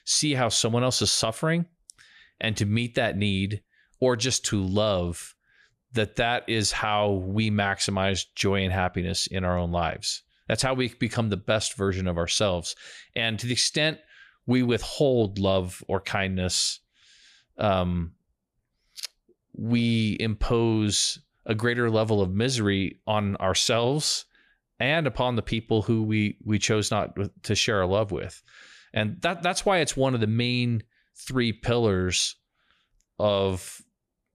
See how someone else is suffering, and to meet that need, or just to love—that that is how we maximize joy and happiness in our own lives. That's how we become the best version of ourselves. And to the extent we withhold love or kindness, um, we impose a greater level of misery on ourselves and upon the people who we we chose not to share our love with. And that—that's why it's one of the main three pillars of